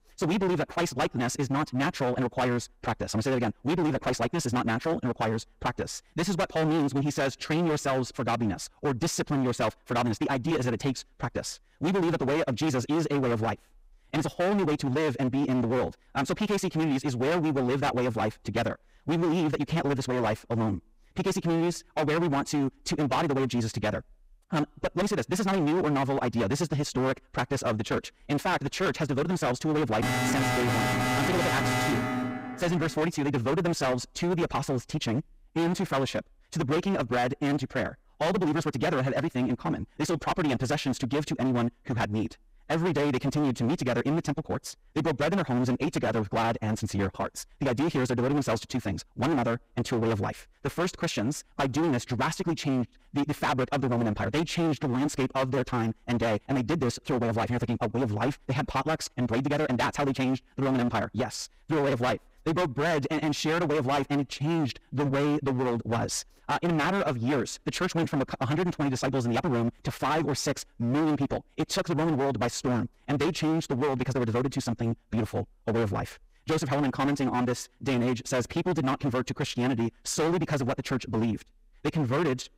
So, we believe that Christ likeness is not natural and requires practice. I'm gonna say that again. We believe that Christ likeness is not natural and requires practice this is what paul means when he says train yourselves for godliness or discipline yourself for godliness the idea is that it takes practice we believe that the way of jesus is a way of life and it's a whole new way to live and be in the world um, so pkc communities is where we will live that way of life together we believe that you can't live this way of life alone pkc communities are where we want to to embody the way of jesus together um, but let me say this. This is not a new or novel idea. This is the historic practice of the church. In fact, the church has devoted themselves to a way of life since day one. Um, take a look at Acts 2. It says in verse 42 they devoted themselves to the apostles' teaching and to fellowship, to the breaking of bread and to prayer. All the believers were together and had everything in common. They sold property and possessions to give to anyone who had need. Every day they continued to meet together in the temple courts. They broke bread in their homes and ate together with glad and sincere hearts. The idea here is they're devoting themselves to two things one another and to a way of life. The first Christians, by doing this, drastically changed the, the fabric of the Roman Empire. They changed the landscape of their time and day, and they did this through a way of life. And you're thinking, a way of life? They had potlucks and braid together, and that's how they changed the Roman Empire. Yes. Through a way of life. They broke bread and, and shared a way of life, and it changed the way the world was. Uh, in a matter of years, the church went from a, 120 disciples in the upper room to five or six million people. It took the Roman world by storm, and they changed the world because they were devoted to something beautiful a way of life. Joseph Hellerman commenting on this. Day and age says people did not convert to Christianity solely because of what the church believed. They converted